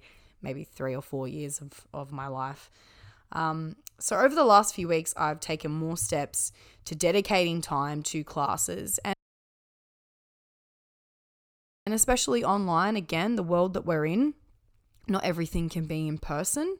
maybe three or four years of, of my life. Um, so, over the last few weeks, I've taken more steps to dedicating time to classes, and especially online. Again, the world that we're in, not everything can be in person.